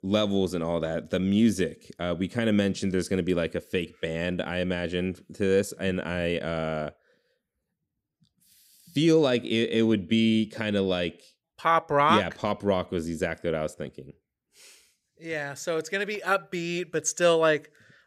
levels and all that, the music, uh, we kind of mentioned there's going to be like a fake band, I imagine, to this. And I uh, feel like it, it would be kind of like pop rock. Yeah, pop rock was exactly what I was thinking. Yeah, so it's going to be upbeat, but still like